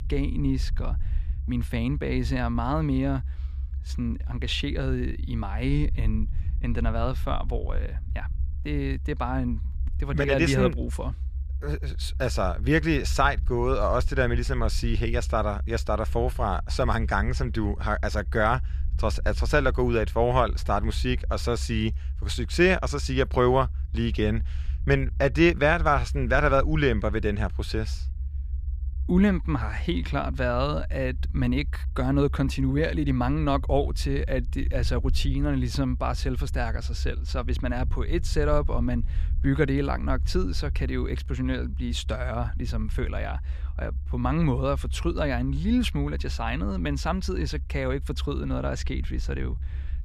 og min fanbase er meget mere engageret i mig, end, end, den har været før, hvor øh, ja, det, det er bare en, det var det, der jeg lige havde brug for. Altså, virkelig sejt gået, og også det der med ligesom at sige, hey, jeg starter, jeg starter forfra så mange gange, som du har, altså gør, trods, at trods alt at gå ud af et forhold, starte musik, og så sige, for succes, og så sige, jeg prøver lige igen. Men er det, hvad, var sådan, hvad der har været ulemper ved den her proces? Ulempen har helt klart været, at man ikke gør noget kontinuerligt i mange nok år til, at det, altså rutinerne ligesom bare selv forstærker sig selv. Så hvis man er på et setup, og man bygger det i lang nok tid, så kan det jo eksplosionelt blive større, ligesom føler jeg. Og jeg, på mange måder fortryder jeg en lille smule, at jeg signerede, men samtidig så kan jeg jo ikke fortryde noget, der er sket, fordi så det er jo,